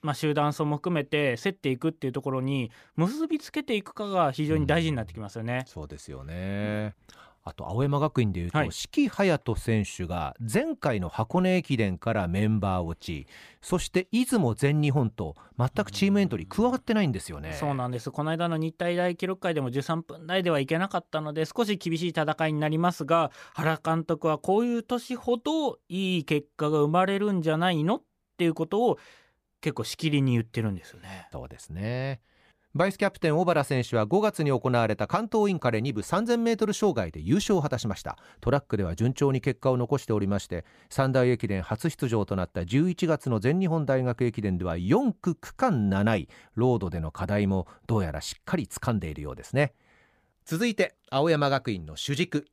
まあ、集団層も含めて競っていくっていうところに結びつけていくかが非常に大事になってきますよね、うん、そうですよね。うんあと青山学院でいうと、はい、四季隼人選手が前回の箱根駅伝からメンバー落ちそして出雲全日本と全くチームエントリー加わってないんですよねうそうなんです、この間の日体大記録会でも13分台ではいけなかったので少し厳しい戦いになりますが原監督はこういう年ほどいい結果が生まれるんじゃないのっていうことを結構しきりに言ってるんですよねそうですね。バイスキャプテン小原選手は5月に行われた関東インカレ2部3000メートル障害で優勝を果たしましたトラックでは順調に結果を残しておりまして三大駅伝初出場となった11月の全日本大学駅伝では4区区間7位ロードでの課題もどうやらしっかりつかんでいるようですね続いて、青山学院の主軸